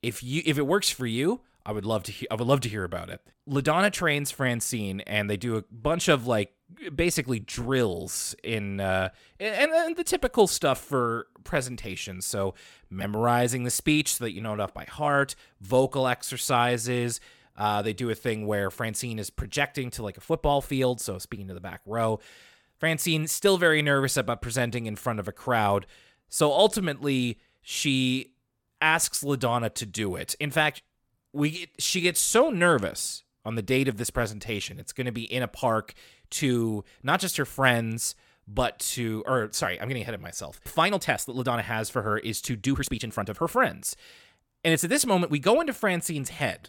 if you if it works for you, I would love to he- I would love to hear about it. Ladonna trains Francine, and they do a bunch of like basically drills in and uh, the typical stuff for presentations, so memorizing the speech so that you know it off by heart, vocal exercises. Uh, they do a thing where Francine is projecting to like a football field, so speaking to the back row. Francine still very nervous about presenting in front of a crowd, so ultimately she asks Ladonna to do it. In fact, we get, she gets so nervous on the date of this presentation. It's going to be in a park to not just her friends, but to or sorry, I'm getting ahead of myself. Final test that Ladonna has for her is to do her speech in front of her friends, and it's at this moment we go into Francine's head,